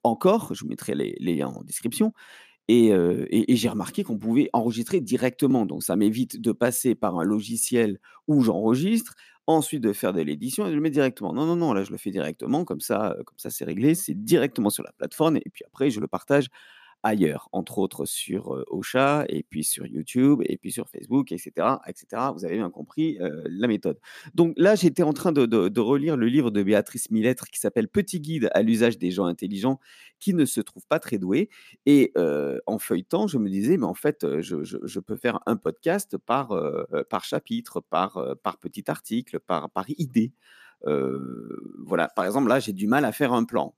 encore je vous mettrai les, les liens en description et, euh, et, et j'ai remarqué qu'on pouvait enregistrer directement donc ça m'évite de passer par un logiciel où j'enregistre ensuite de faire de l'édition et de le mettre directement non non non là je le fais directement comme ça comme ça c'est réglé c'est directement sur la plateforme et puis après je le partage ailleurs, entre autres sur euh, Ocha, et puis sur YouTube, et puis sur Facebook, etc. etc. Vous avez bien compris euh, la méthode. Donc là, j'étais en train de, de, de relire le livre de Béatrice Milletre qui s'appelle Petit Guide à l'usage des gens intelligents qui ne se trouvent pas très doués. Et euh, en feuilletant, je me disais, mais en fait, je, je, je peux faire un podcast par, euh, par chapitre, par, euh, par petit article, par, par idée. Euh, voilà, par exemple, là, j'ai du mal à faire un plan.